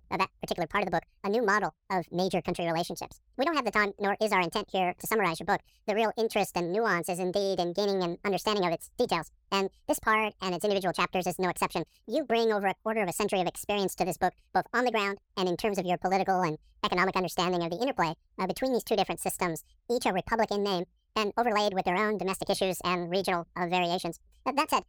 that particular part of the book a new model of major country relationships we don't have the time nor is our intent here to summarize your book the real interest and nuance is indeed in gaining an understanding of its details. And this part and its individual chapters is no exception. You bring over a quarter of a century of experience to this book, both on the ground and in terms of your political and economic understanding of the interplay uh, between these two different systems, each a republic in name. And overlaid with their own domestic issues and regional uh, variations. Uh, that said,